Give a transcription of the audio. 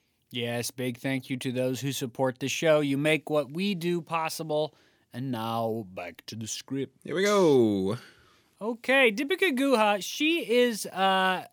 Yes, big thank you to those who support the show. You make what we do possible. And now, back to the script. Here we go. Okay, Deepika Guha, she is a... Uh...